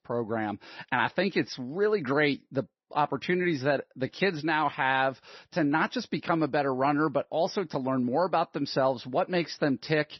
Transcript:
program and i think it's really great the Opportunities that the kids now have to not just become a better runner, but also to learn more about themselves, what makes them tick,